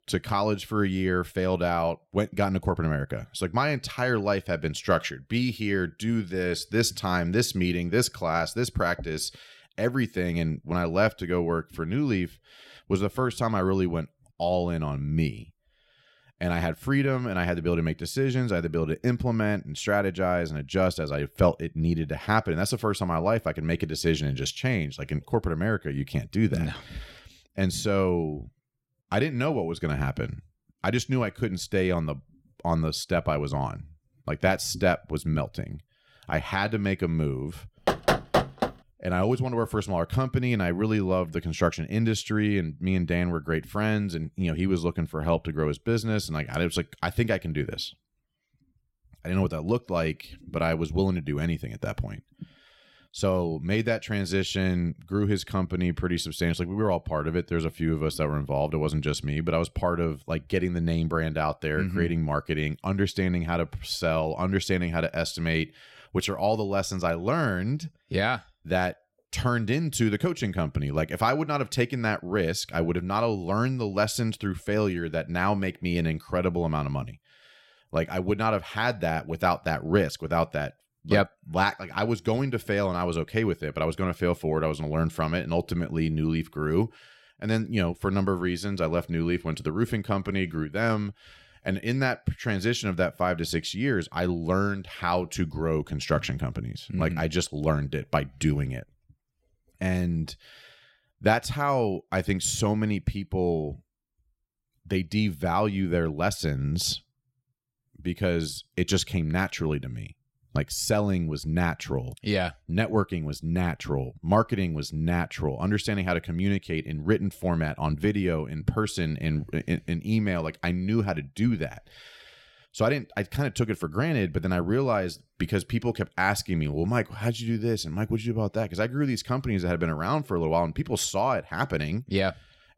to college for a year failed out went got into corporate america it's like my entire life had been structured be here do this this time this meeting this class this practice everything and when i left to go work for new leaf was the first time i really went all in on me and i had freedom and i had the ability to make decisions i had the ability to implement and strategize and adjust as i felt it needed to happen and that's the first time in my life i could make a decision and just change like in corporate america you can't do that no. And so, I didn't know what was going to happen. I just knew I couldn't stay on the on the step I was on. Like that step was melting. I had to make a move. And I always wanted to work for a smaller company. And I really loved the construction industry. And me and Dan were great friends. And you know, he was looking for help to grow his business. And like I was like, I think I can do this. I didn't know what that looked like, but I was willing to do anything at that point. So made that transition, grew his company pretty substantially. We were all part of it. There's a few of us that were involved. It wasn't just me, but I was part of like getting the name brand out there, mm-hmm. creating marketing, understanding how to sell, understanding how to estimate, which are all the lessons I learned. Yeah. That turned into the coaching company. Like if I would not have taken that risk, I would have not have learned the lessons through failure that now make me an incredible amount of money. Like I would not have had that without that risk, without that but yep, la- like I was going to fail and I was okay with it, but I was going to fail forward, I was going to learn from it, and ultimately New Leaf grew. And then, you know, for a number of reasons, I left New Leaf, went to the Roofing Company, grew them, and in that transition of that 5 to 6 years, I learned how to grow construction companies. Mm-hmm. Like I just learned it by doing it. And that's how I think so many people they devalue their lessons because it just came naturally to me. Like selling was natural. Yeah. Networking was natural. Marketing was natural. Understanding how to communicate in written format on video, in person, in, in in email. Like I knew how to do that. So I didn't, I kind of took it for granted. But then I realized because people kept asking me, Well, Mike, how'd you do this? And Mike, what'd you do about that? Because I grew these companies that had been around for a little while and people saw it happening. Yeah.